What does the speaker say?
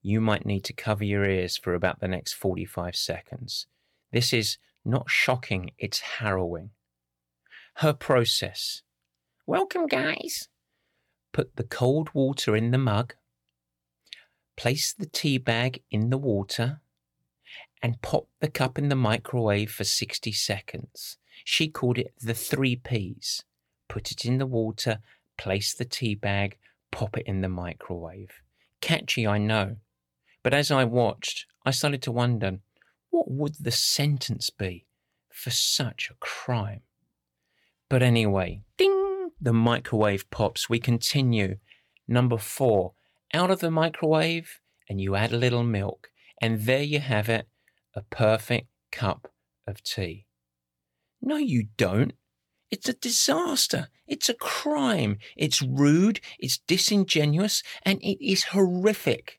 you might need to cover your ears for about the next 45 seconds. This is not shocking, it's harrowing. Her process. Welcome, guys. Put the cold water in the mug. Place the tea bag in the water and pop the cup in the microwave for 60 seconds. She called it the 3 P's. Put it in the water, place the tea bag, pop it in the microwave. Catchy, I know. But as I watched, I started to wonder, what would the sentence be for such a crime? But anyway, ding, the microwave pops. We continue. Number 4. Out of the microwave and you add a little milk and there you have it. A perfect cup of tea. No, you don't. It's a disaster. It's a crime. It's rude. It's disingenuous. And it is horrific.